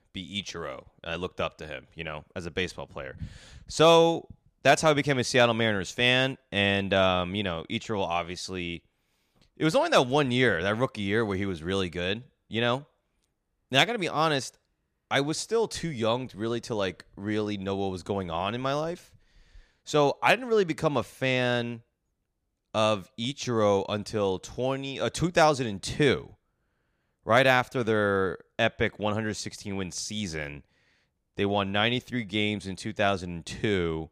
be Ichiro. And I looked up to him, you know, as a baseball player. So that's how I became a Seattle Mariners fan. And um, you know, Ichiro obviously it was only that one year, that rookie year where he was really good, you know. Now, I got to be honest, I was still too young really to like really know what was going on in my life. So I didn't really become a fan of Ichiro until 20, uh, 2002, right after their epic 116-win season. They won 93 games in 2002,